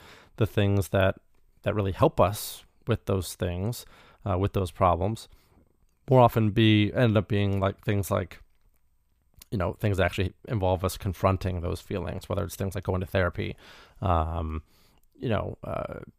the things that, that really help us with those things, uh, with those problems more often be end up being like things like you know things that actually involve us confronting those feelings whether it's things like going to therapy um you know